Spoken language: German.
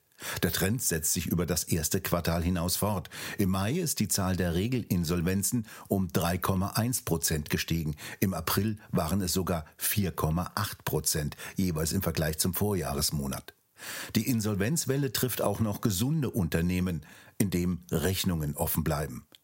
Der Trend setzt sich über das erste Quartal hinaus fort. Im Mai ist die Zahl der Regelinsolvenzen um 3,1 Prozent gestiegen. Im April waren es sogar 4,8 Prozent jeweils im Vergleich zum Vorjahresmonat. Die Insolvenzwelle trifft auch noch gesunde Unternehmen, indem Rechnungen offen bleiben.